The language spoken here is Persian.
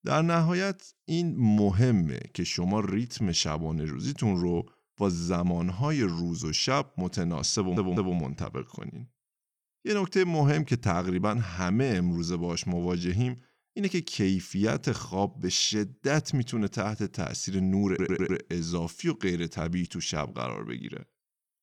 در نهایت این مهمه که شما ریتم شبانه روزیتون رو با زمانهای روز و شب متناسب و منطبق کنین. یه نکته مهم که تقریبا همه امروز باش مواجهیم اینه که کیفیت خواب به شدت میتونه تحت تأثیر نور اضافی و غیر طبیعی تو شب قرار بگیره.